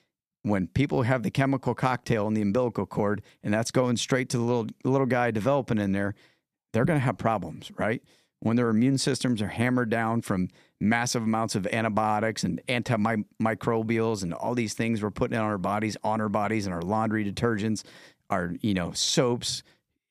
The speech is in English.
when people have the chemical cocktail in the umbilical cord and that's going straight to the little, little guy developing in there they're going to have problems right when their immune systems are hammered down from massive amounts of antibiotics and antimicrobials and all these things we're putting on our bodies on our bodies and our laundry detergents our you know soaps